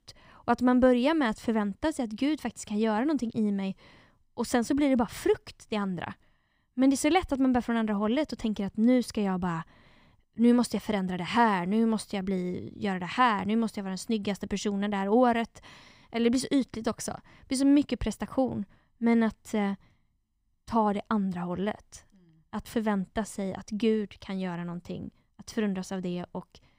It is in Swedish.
Och Att man börjar med att förvänta sig att Gud faktiskt kan göra någonting i mig och sen så blir det bara frukt det andra. Men det är så lätt att man börjar från andra hållet och tänker att nu ska jag bara... Nu måste jag förändra det här, nu måste jag bli, göra det här, nu måste jag vara den snyggaste personen det här året. Eller det blir så ytligt också. Det blir så mycket prestation. Men att eh, ta det andra hållet, att förvänta sig att Gud kan göra någonting. att förundras av det och